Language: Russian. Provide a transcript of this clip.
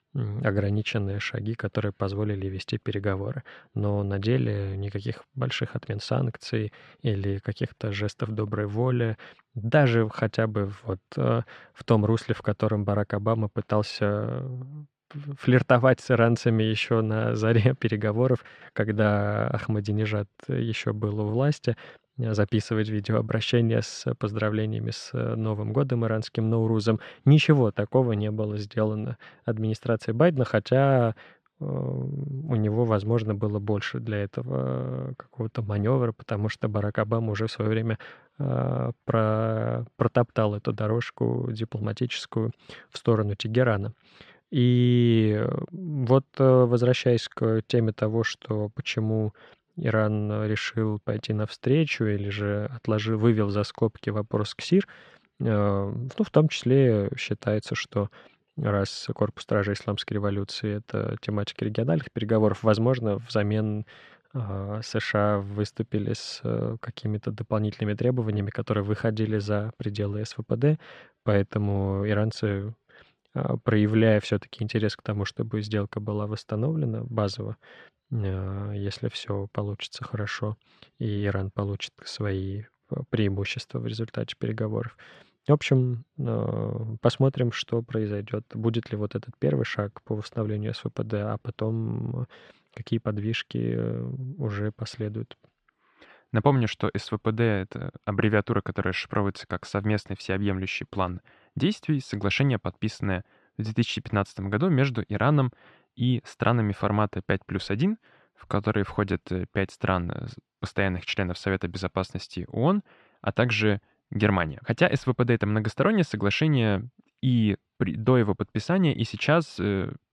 ограниченные шаги, которые позволили вести переговоры, но на деле никаких больших отмен санкций или каких-то жестов доброй воли, даже хотя бы вот в том русле, в котором Барак Обама пытался. Флиртовать с иранцами еще на заре переговоров, когда Ахмадинежад еще был у власти, записывать видеообращения с поздравлениями с Новым годом иранским ноурузом. Ничего такого не было сделано администрацией Байдена, хотя у него возможно было больше для этого какого-то маневра, потому что Барак Обама уже в свое время протоптал эту дорожку дипломатическую в сторону Тегерана. И вот возвращаясь к теме того, что почему Иран решил пойти навстречу или же отложил, вывел за скобки вопрос к СИР, ну, в том числе считается, что раз корпус стражей исламской революции — это тематика региональных переговоров, возможно, взамен... США выступили с какими-то дополнительными требованиями, которые выходили за пределы СВПД, поэтому иранцы проявляя все-таки интерес к тому, чтобы сделка была восстановлена базово, если все получится хорошо, и Иран получит свои преимущества в результате переговоров. В общем, посмотрим, что произойдет. Будет ли вот этот первый шаг по восстановлению СВПД, а потом какие подвижки уже последуют. Напомню, что СВПД — это аббревиатура, которая шифровывается как совместный всеобъемлющий план Действий соглашение, подписанное в 2015 году между Ираном и странами формата 5 плюс 1, в которые входят 5 стран постоянных членов Совета Безопасности ООН, а также Германия. Хотя СВПД это многостороннее соглашение и при, до его подписания, и сейчас